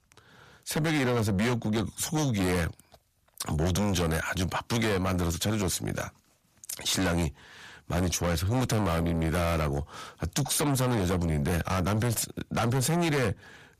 새벽에 일어나서 미역국에 소고기에 모둠전에 아주 바쁘게 만들어서 차려줬습니다 신랑이 많이 좋아해서 흐뭇한 마음입니다. 라고. 아, 뚝섬 사는 여자분인데, 아, 남편, 남편 생일에